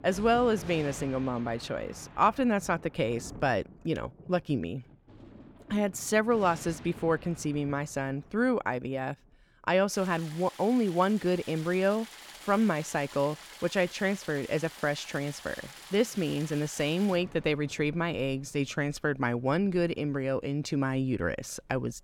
as well as being a single mom by choice often that's not the case but you know lucky me I had several losses before conceiving my son through IVF. I also had w- only one good embryo from my cycle, which I transferred as a fresh transfer. This means in the same week that they retrieved my eggs, they transferred my one good embryo into my uterus. I was